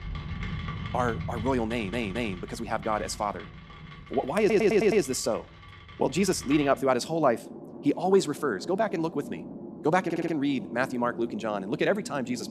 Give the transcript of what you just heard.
our, our royal name, because we have God as Father. Why is this so? Well, Jesus, leading up throughout His whole life, He always refers, go back and look with me. Go back and read Matthew, Mark, Luke, and John and look at every time Jesus